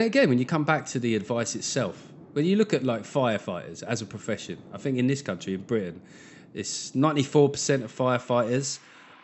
again, when you come back to the advice itself, when you look at like firefighters as a profession, i think in this country, in britain, it's 94% of firefighters